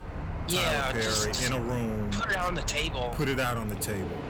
yeah. Tyler yeah, Perry just, just in a room. Put it out on the table. Put it out on the table.